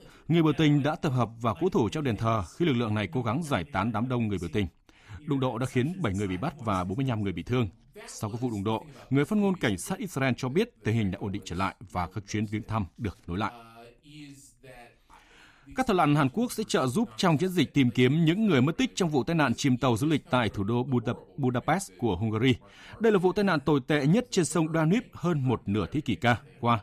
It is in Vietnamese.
người biểu tình đã tập hợp và cố thủ trong đền thờ khi lực lượng này cố gắng giải tán đám đông người biểu tình. Đụng độ đã khiến 7 người bị bắt và 45 người bị thương. Sau các vụ đụng độ, người phát ngôn cảnh sát Israel cho biết tình hình đã ổn định trở lại và các chuyến viếng thăm được nối lại. Các thợ lặn Hàn Quốc sẽ trợ giúp trong chiến dịch tìm kiếm những người mất tích trong vụ tai nạn chìm tàu du lịch tại thủ đô Budap- Budapest của Hungary. Đây là vụ tai nạn tồi tệ nhất trên sông Danube hơn một nửa thế kỷ ca qua,